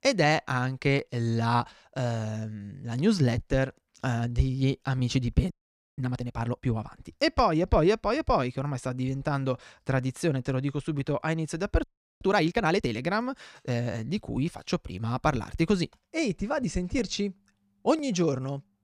ed è anche la, ehm, la newsletter. Degli amici di penna, ma te ne parlo più avanti. E poi, e poi, e poi, e poi, che ormai sta diventando tradizione, te lo dico subito a inizio di apertura, il canale Telegram eh, di cui faccio prima a parlarti così. E hey, ti va di sentirci? Ogni giorno,